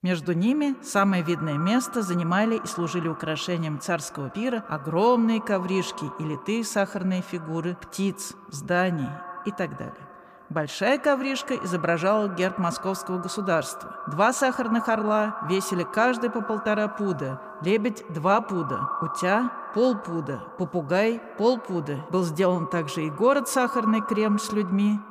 Между ними самое видное место занимали и служили украшением царского пира огромные ковришки и литые сахарные фигуры, птиц, зданий и так далее. Большая коврижка изображала герб московского государства. Два сахарных орла весили каждый по полтора пуда, лебедь – два пуда, утя – Пол пуда, попугай, пол пуда. Был сделан также и город сахарный крем с людьми,